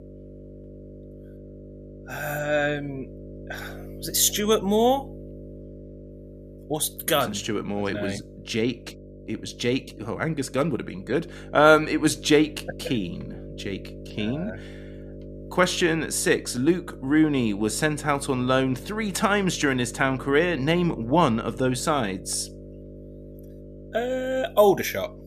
Um, was it Stuart Moore? What's Gunn? It wasn't Stuart Moore, it know. was Jake. It was Jake. Oh, Angus Gunn would have been good. Um it was Jake Keane. Jake Keane. Uh, Question six. Luke Rooney was sent out on loan three times during his town career. Name one of those sides. Uh older shot.